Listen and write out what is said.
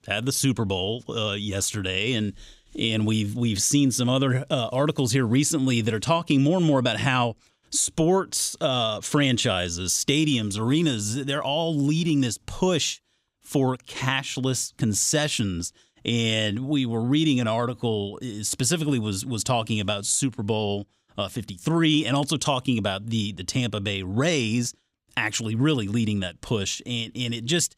had the Super Bowl uh, yesterday and. And we've we've seen some other uh, articles here recently that are talking more and more about how sports uh, franchises, stadiums, arenas—they're all leading this push for cashless concessions. And we were reading an article specifically was was talking about Super Bowl uh, fifty-three, and also talking about the the Tampa Bay Rays actually really leading that push, and, and it just.